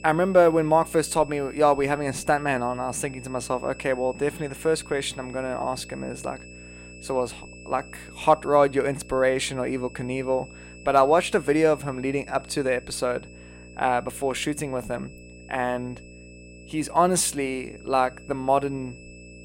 I remember when Mark first told me, y'all, we're having a stuntman on, I was thinking to myself, okay, well, definitely the first question I'm going to ask him is like, so it was like Hot Rod, your inspiration, or Evil Knievel. But I watched a video of him leading up to the episode uh, before shooting with him. And he's honestly like the modern